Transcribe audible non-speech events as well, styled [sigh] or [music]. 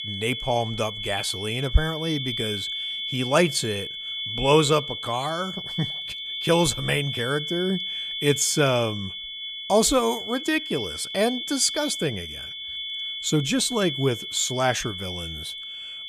napalmed up gasoline, apparently, because he lights it, blows up a car, [laughs] kills a main character. It's um, also ridiculous and disgusting again. So just like with slasher villains.